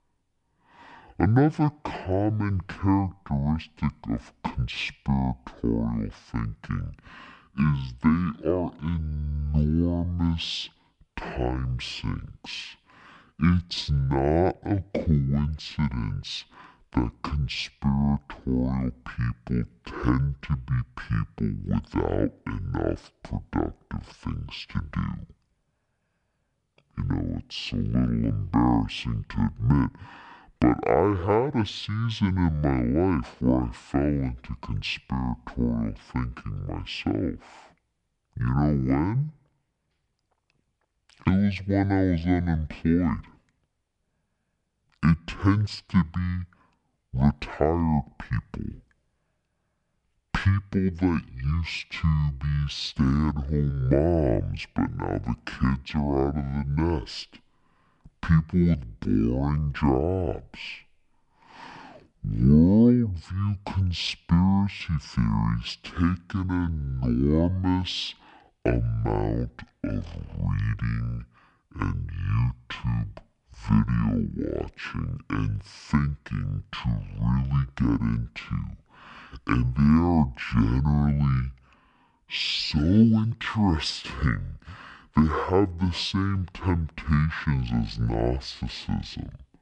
Another common characteristic of conspiratorial thinking is they are enormous time sinks. It's not a coincidence that conspiratorial people tend to be people without enough productive things to do. You know, it's a little embarrassing to admit, but I had a season in my life where I fell into conspiratorial thinking myself. You know when? It was when I was unemployed. It tends to be retired people, people that used to be stay at home moms, but now the kids are out of the nest, people with boring jobs. Worldview conspiracy theories take an enormous amount of reading and YouTube video watching and thinking to really get into. And they are generally so interesting, they have the same temptations as Gnosticism.